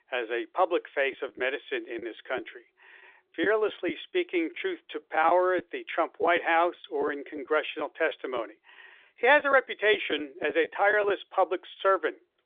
as a public face of medicine in this country, fearlessly speaking truth to power at the Trump White House or in congressional testimony. He has a reputation as a tireless public servant.